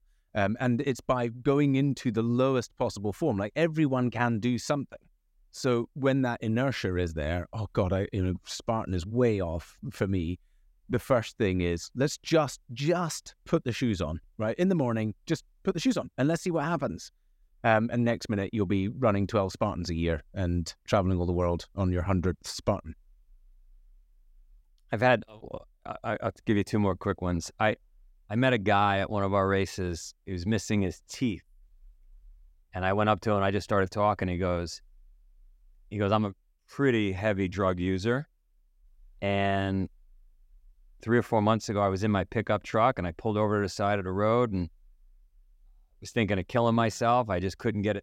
Um, and it's by going into the lowest possible form like everyone can do something so when that inertia is there oh god I you know Spartan is way off for me the first thing is let's just just put the shoes on right in the morning just put the shoes on and let's see what happens um and next minute you'll be running 12 Spartans a year and traveling all the world on your hundredth Spartan I've had oh, I, I'll give you two more quick ones I I met a guy at one of our races, he was missing his teeth. And I went up to him and I just started talking. He goes, he goes, I'm a pretty heavy drug user. And three or four months ago, I was in my pickup truck and I pulled over to the side of the road and was thinking of killing myself. I just couldn't get